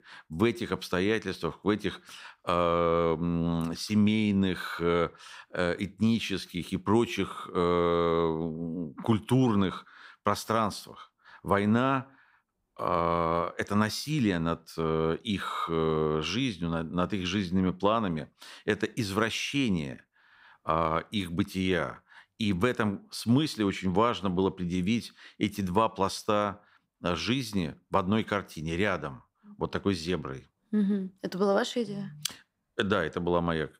В этих обстоятельствах, в этих семейных, этнических и прочих культурных пространствах. Война это насилие над их жизнью, над их жизненными планами, это извращение их бытия. И в этом смысле очень важно было предъявить эти два пласта жизни в одной картине рядом вот такой с зеброй. Угу. Это была ваша идея? Да, это была моя